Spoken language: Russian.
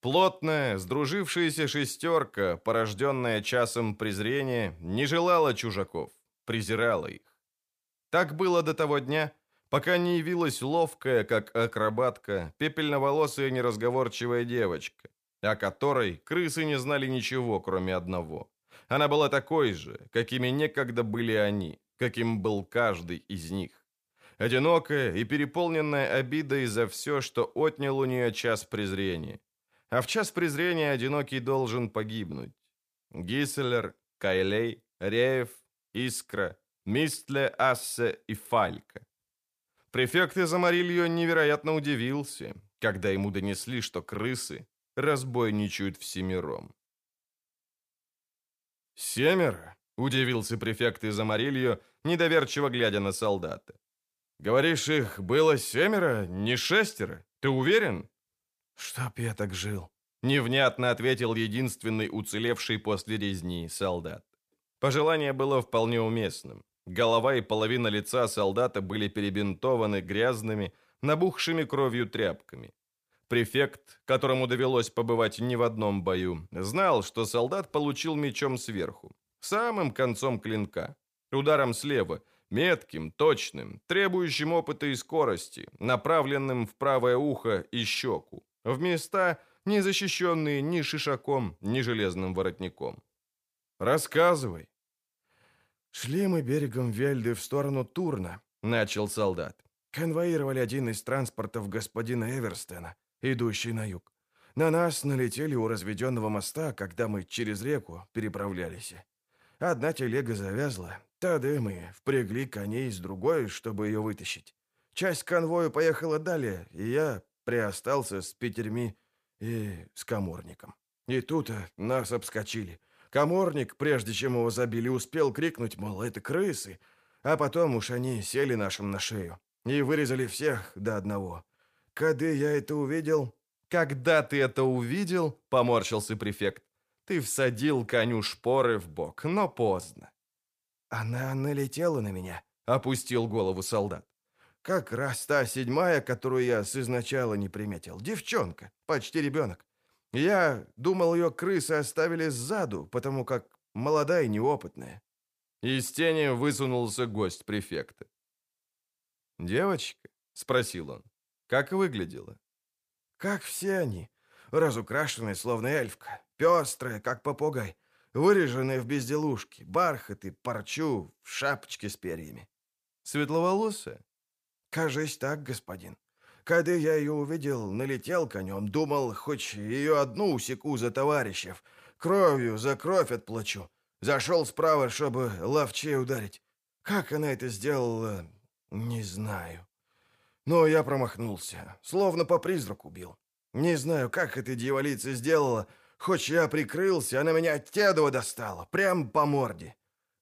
Плотная, сдружившаяся шестерка, порожденная часом презрения, не желала чужаков, презирала их. Так было до того дня, пока не явилась ловкая, как акробатка, пепельноволосая неразговорчивая девочка, о которой крысы не знали ничего, кроме одного. Она была такой же, какими некогда были они, каким был каждый из них. Одинокая и переполненная обидой за все, что отнял у нее час презрения. А в час презрения одинокий должен погибнуть. Гисселер, Кайлей, Реев, Искра, Мистле, Ассе и Фалька. Префект из невероятно удивился, когда ему донесли, что крысы разбойничают в семером. «Семеро?» — удивился префект из Амарильо, недоверчиво глядя на солдата. «Говоришь, их было семеро, не шестеро? Ты уверен?» «Чтоб я так жил!» — невнятно ответил единственный уцелевший после резни солдат. Пожелание было вполне уместным. Голова и половина лица солдата были перебинтованы грязными, набухшими кровью тряпками. Префект, которому довелось побывать не в одном бою, знал, что солдат получил мечом сверху, самым концом клинка, ударом слева, метким, точным, требующим опыта и скорости, направленным в правое ухо и щеку, в места, не защищенные ни шишаком, ни железным воротником. «Рассказывай!» «Шли мы берегом Вельды в сторону Турна», — начал солдат. «Конвоировали один из транспортов господина Эверстена, идущий на юг. На нас налетели у разведенного моста, когда мы через реку переправлялись. Одна телега завязла, тады мы впрягли коней с другой, чтобы ее вытащить. Часть конвоя поехала далее, и я приостался с пятерьми и с коморником. И тут нас обскочили. Коморник, прежде чем его забили, успел крикнуть, мол, это крысы. А потом уж они сели нашим на шею и вырезали всех до одного. «Кады я это увидел...» «Когда ты это увидел, — поморщился префект, — ты всадил коню шпоры в бок, но поздно». «Она налетела на меня», — опустил голову солдат. «Как раз та седьмая, которую я с изначала не приметил. Девчонка, почти ребенок. Я думал, ее крысы оставили сзаду, потому как молодая и неопытная. Из тени высунулся гость префекта. — Девочка? — спросил он. — Как выглядела? — Как все они. Разукрашенные, словно эльфка. Пестрые, как попугай. Выреженные в безделушки. Бархаты, парчу, в шапочке с перьями. — Светловолосая? — Кажись так, господин. Когда я ее увидел, налетел конем, думал, хоть ее одну усеку за товарищев. Кровью за кровь отплачу. Зашел справа, чтобы ловчей ударить. Как она это сделала, не знаю. Но я промахнулся, словно по призраку бил. Не знаю, как эта дьяволица сделала. Хоть я прикрылся, она меня от достала, прям по морде.